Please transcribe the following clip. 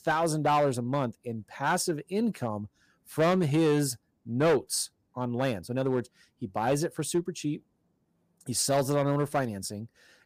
$10,000 a month in passive income from his notes on land. So, in other words, he buys it for super cheap, he sells it on owner financing.